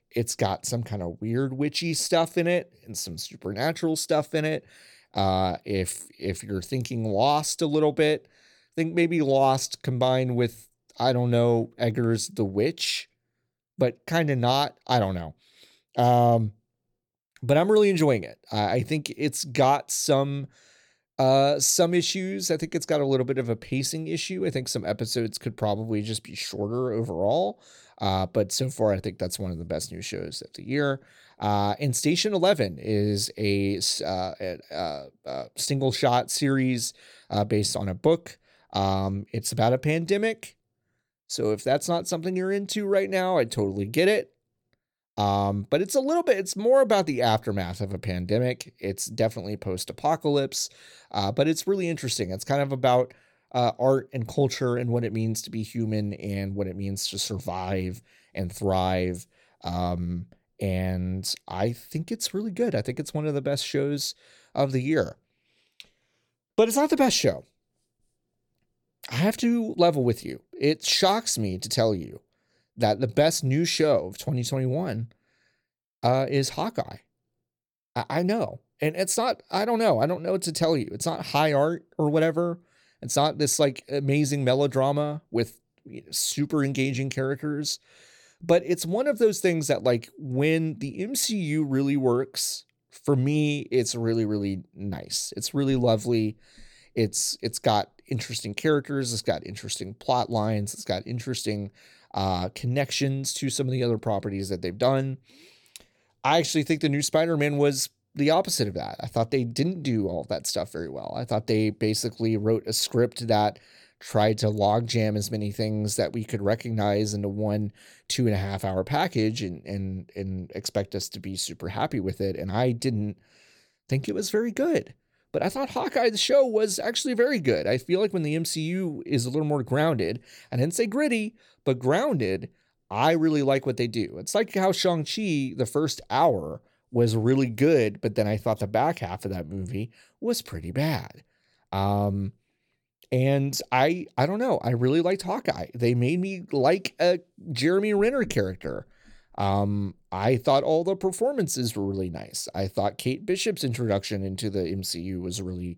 It's got some kind of weird witchy stuff in it and some supernatural stuff in it. Uh, if, if you're thinking lost a little bit, think maybe lost combined with, I don't know, Eggers the Witch. But kind of not. I don't know. Um, but I'm really enjoying it. I think it's got some uh, some issues. I think it's got a little bit of a pacing issue. I think some episodes could probably just be shorter overall. Uh, but so far, I think that's one of the best new shows of the year. Uh, and Station Eleven is a, uh, a, a single shot series uh, based on a book. Um, it's about a pandemic. So, if that's not something you're into right now, I totally get it. Um, but it's a little bit, it's more about the aftermath of a pandemic. It's definitely post apocalypse, uh, but it's really interesting. It's kind of about uh, art and culture and what it means to be human and what it means to survive and thrive. Um, and I think it's really good. I think it's one of the best shows of the year. But it's not the best show. I have to level with you. It shocks me to tell you that the best new show of 2021 uh, is Hawkeye. I-, I know. And it's not, I don't know. I don't know what to tell you. It's not high art or whatever. It's not this like amazing melodrama with you know, super engaging characters. But it's one of those things that, like, when the MCU really works, for me, it's really, really nice. It's really lovely. It's it's got interesting characters, it's got interesting plot lines, it's got interesting uh, connections to some of the other properties that they've done. I actually think the new Spider-Man was the opposite of that. I thought they didn't do all of that stuff very well. I thought they basically wrote a script that tried to log jam as many things that we could recognize into one two and a half hour package and and and expect us to be super happy with it. And I didn't think it was very good. But I thought Hawkeye the show was actually very good. I feel like when the MCU is a little more grounded—I didn't say gritty, but grounded—I really like what they do. It's like how Shang Chi the first hour was really good, but then I thought the back half of that movie was pretty bad. Um, and I—I I don't know. I really liked Hawkeye. They made me like a Jeremy Renner character. Um, I thought all the performances were really nice. I thought Kate Bishop's introduction into the MCU was really,